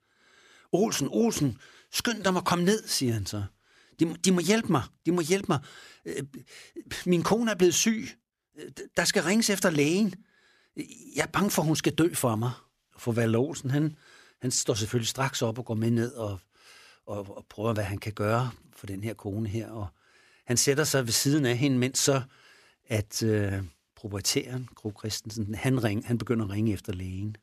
Olsen, Olsen, skynd dig om at komme ned, siger han så. De, de må hjælpe mig. De må hjælpe mig. Min kone er blevet syg. Der skal rings efter lægen. Jeg er bange for, at hun skal dø for mig. For Val Olsen, han står selvfølgelig straks op og går med ned og, og, og prøver, hvad han kan gøre for den her kone her. Og han sætter sig ved siden af hende, mens så at øh, proprietæren, Gro Christensen, han, ringer, han begynder at ringe efter lægen.